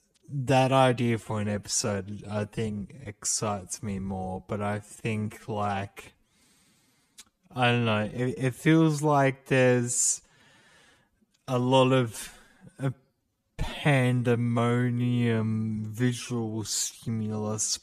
that idea for an episode, I think excites me more. But I think like I don't know, it, it feels like there's a lot of. A, Pandemonium visual stimulus,